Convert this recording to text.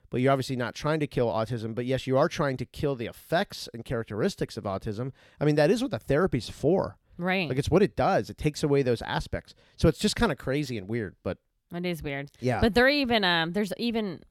but you're obviously not trying to kill autism. But yes, you are trying to kill the effects and characteristics of autism. I mean, that is what the therapy's for. Right. Like it's what it does, it takes away those aspects. So it's just kind of crazy and weird. But it is weird. Yeah. But there are even, um, there's even